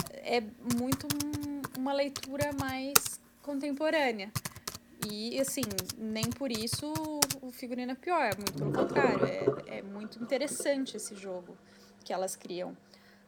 É muito uma leitura mais contemporânea. E, assim, nem por isso o figurino é pior. Muito pelo contrário. É, é muito interessante esse jogo que elas criam.